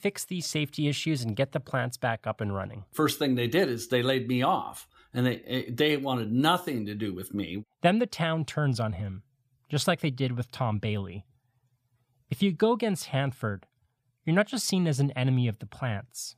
fix these safety issues and get the plants back up and running. First thing they did is they laid me off, and they, they wanted nothing to do with me. Then the town turns on him, just like they did with Tom Bailey. If you go against Hanford, you're not just seen as an enemy of the plants,